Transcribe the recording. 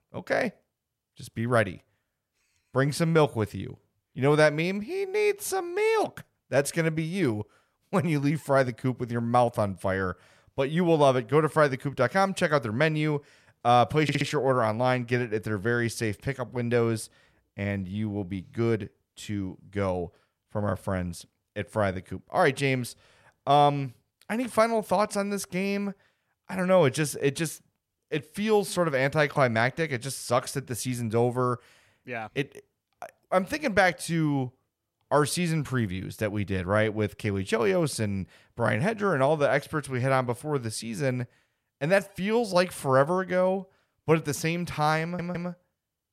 okay? Just be ready. Bring some milk with you. You know that meme? He needs some milk. That's going to be you when you leave Fry the Coop with your mouth on fire. But you will love it. Go to frythecoop.com. Check out their menu uh place your order online get it at their very safe pickup windows and you will be good to go from our friends at fry the coop all right james um any final thoughts on this game i don't know it just it just it feels sort of anticlimactic it just sucks that the season's over yeah it I, i'm thinking back to our season previews that we did right with kaylee jolios and brian hedger and all the experts we hit on before the season and that feels like forever ago, but at the same time,